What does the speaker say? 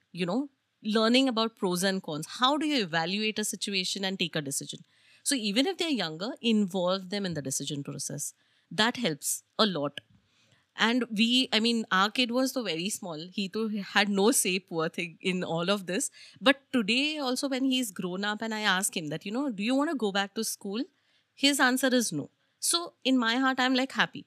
you know learning about pros and cons how do you evaluate a situation and take a decision so even if they're younger involve them in the decision process that helps a lot and we i mean our kid was so very small he too had no say poor thing in all of this but today also when he's grown up and i ask him that you know do you want to go back to school his answer is no so in my heart i'm like happy